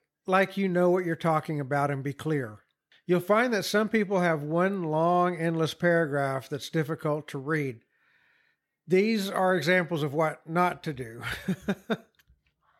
like you know what you're talking about and be clear. You'll find that some people have one long, endless paragraph that's difficult to read. These are examples of what not to do.